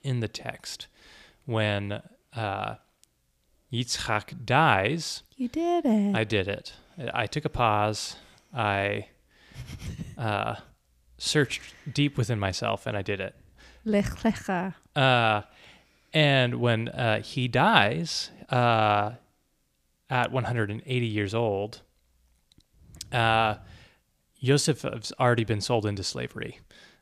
in the text, when uh Yitzhak dies, you did it. I did it. I took a pause, I uh, searched deep within myself and I did it. Lech lecha. Uh and when uh, he dies uh, at 180 years old uh yosef has already been sold into slavery